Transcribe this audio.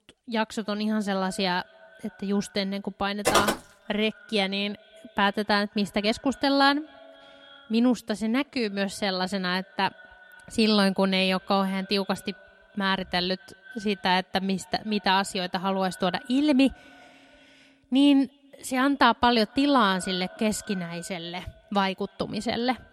jaksot on ihan sellaisia, että just ennen kuin painetaan rekkiä, niin päätetään, että mistä keskustellaan minusta se näkyy myös sellaisena, että silloin kun ei ole kauhean tiukasti määritellyt sitä, että mistä, mitä asioita haluaisi tuoda ilmi, niin se antaa paljon tilaa sille keskinäiselle vaikuttumiselle